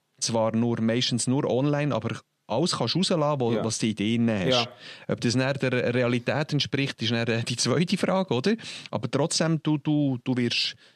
zwar nur meistens nur online, aber aus kannst wo, ja. was die Idee näher. Ja. Ob das dann der Realität entspricht, ist dann die zweite Frage, oder? Aber trotzdem, du, du, du wirst